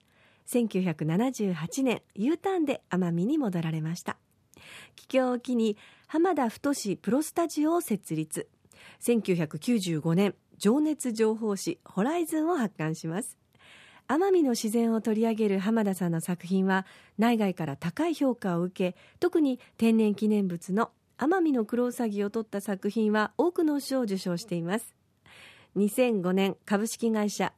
。1978年、U ターンでアマミに戻られました。帰郷を機に、浜田太志プロスタジオを設立。1995年、情熱情報誌、ホライズンを発刊します。アマミの自然を取り上げる浜田さんの作品は、内外から高い評価を受け、特に天然記念物のアマミ黒クロウサギを撮った作品は多くの賞を受賞しています2005年株式会社